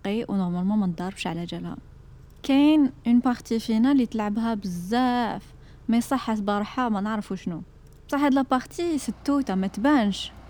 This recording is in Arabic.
ونورمالمون ما نضربش على جالها كاين اون بارتي فينا اللي تلعبها بزاف مي صحة البارحه ما نعرفو شنو بصح هاد لا بارتي ستوتا ما تبانش